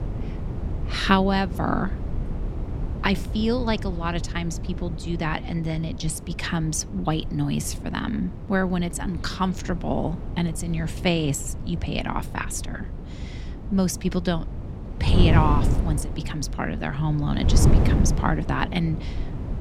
However, I feel like a lot of times people do that and then it just becomes white noise for them, where when it's uncomfortable and it's in your face, you pay it off faster. Most people don't pay it off once it becomes part of their home loan, it just becomes part of that. And